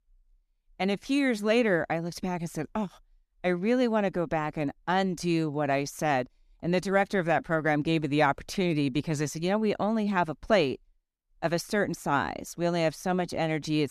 And a few years later, I looked back and said, oh, I really want to go back and undo what I said. And the director of that program gave me the opportunity because I said, you know, we only have a plate of a certain size, we only have so much energy.